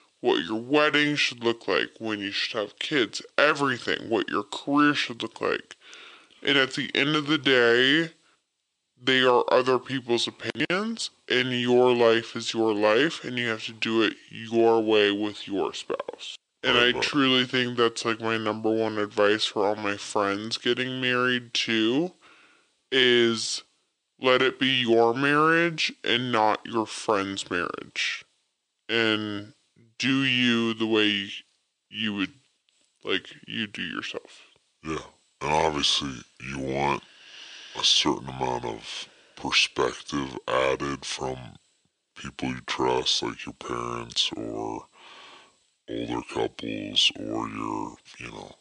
what your wedding should look like when you should have kids everything what your career should look like and at the end of the day they are other people's opinions and your life is your life and you have to do it your way with your spouse. And I, I truly think that's like my number one advice for all my friends getting married too is let it be your marriage and not your friends' marriage and do you the way you would like you do yourself. Yeah. And obviously you want a certain amount of perspective added from people you trust like your parents or older couples or your, you know,